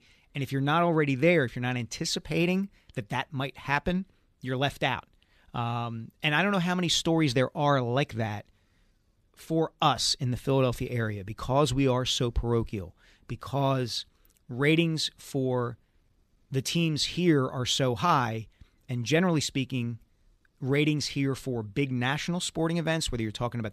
And if you're not already there, if you're not anticipating that that might happen, you're left out. Um, and I don't know how many stories there are like that for us in the Philadelphia area because we are so parochial, because ratings for the teams here are so high. And generally speaking, Ratings here for big national sporting events, whether you're talking